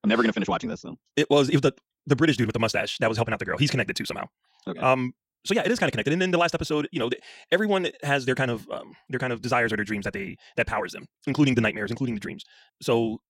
i'm never going to finish watching this so. though it was, it was the the british dude with the mustache that was helping out the girl he's connected to somehow okay um so yeah it is kind of connected and then the last episode you know the, everyone has their kind of um their kind of desires or their dreams that they that powers them including the nightmares including the dreams so